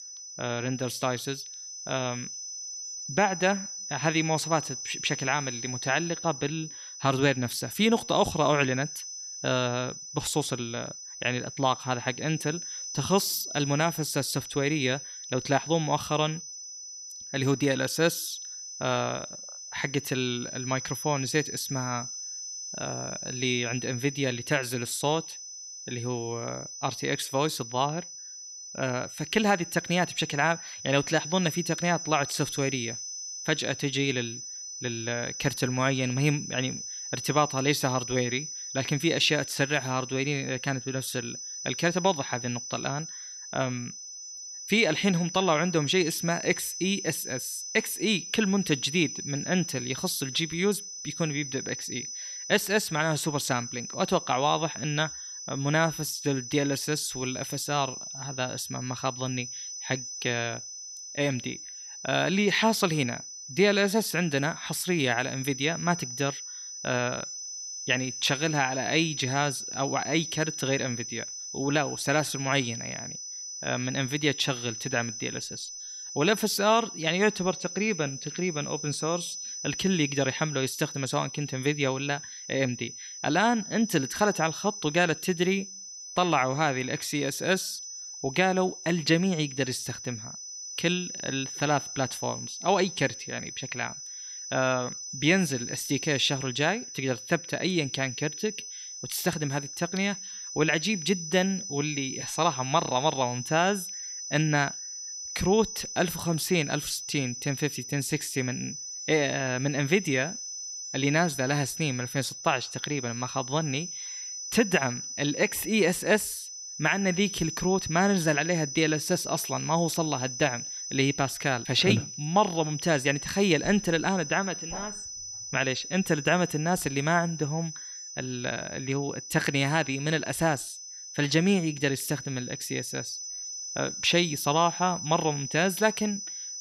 ريندر uh, slices uh, بعده هذه مواصفات بش, بشكل عام اللي متعلقه بالهاردوير نفسه في نقطه اخرى اعلنت uh, بخصوص يعني الاطلاق هذا حق انتل تخص المنافسه السوفتويريه لو تلاحظون مؤخرا اللي هو دي ال uh, اس اس الميكروفون نسيت اسمها آه اللي عند انفيديا اللي تعزل الصوت اللي هو ار تي اكس فويس الظاهر آه فكل هذه التقنيات بشكل عام يعني لو تلاحظون في تقنيات طلعت سوفتويريه فجأه تجي لل للكرت المعين ما هي يعني ارتباطها ليس هاردويري لكن في اشياء تسرعها هاردويري كانت بنفس الكرت بوضح هذه النقطه الان في الحين هم طلعوا عندهم شيء اسمه اكس اي اس اس اكس اي كل منتج جديد من انتل يخص الجي بي بيكون بيبدا باكس اي اس اس معناها سوبر سامبلنج واتوقع واضح انه منافس للدي ال اس اس والاف اس ار هذا اسمه ما خاب ظني حق اي ام دي اللي حاصل هنا دي ال اس اس عندنا حصريه على انفيديا ما تقدر يعني تشغلها على اي جهاز او اي كرت غير انفيديا ولو سلاسل معينه يعني من انفيديا تشغل تدعم الدي ال اس اس والاف اس ار يعني يعتبر تقريبا تقريبا اوبن سورس الكل يقدر يحمله ويستخدمه سواء كنت انفيديا ولا اي ام دي الان انت اللي دخلت على الخط وقالت تدري طلعوا هذه الاكس اس اس وقالوا الجميع يقدر يستخدمها كل الثلاث بلاتفورمز او اي كرت يعني بشكل عام Uh, بينزل اس دي كي الشهر الجاي تقدر تثبته ايا كان كرتك وتستخدم هذه التقنيه والعجيب جدا واللي صراحه مره مره ممتاز ان كروت 1050 1060 1050 1060 من uh, من انفيديا اللي نازله لها سنين من 2016 تقريبا ما خاب ظني تدعم الاكس اي اس اس مع ان ذيك الكروت ما نزل عليها الدي ال اصلا ما هو صلى الدعم اللي هي باسكال فشيء مره ممتاز يعني تخيل انت الان دعمت الناس معليش انت اللي دعمت الناس اللي ما عندهم اللي هو التقنيه هذه من الاساس فالجميع يقدر يستخدم الاكس اس شيء صراحه مره ممتاز لكن